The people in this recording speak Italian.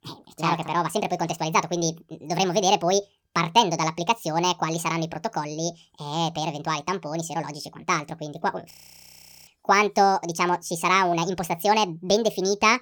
Eh, è chiaro certo. che però va sempre poi contestualizzato, quindi dovremmo vedere poi, Partendo dall'applicazione quali saranno i protocolli eh, per eventuali tamponi serologici e quant'altro. Quindi qua, quanto diciamo ci sarà una impostazione ben definita